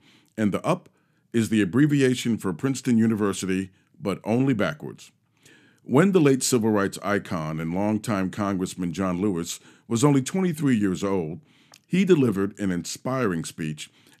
And the UP is the abbreviation for Princeton University, but only backwards. When the late civil rights icon and longtime Congressman John Lewis was only 23 years old, he delivered an inspiring speech